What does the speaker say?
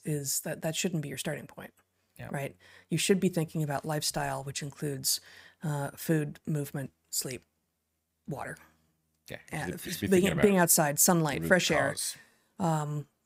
is that that shouldn't be your starting point. Yeah. right you should be thinking about lifestyle which includes uh, food movement sleep water yeah and be being, being outside sunlight fresh cause. air um,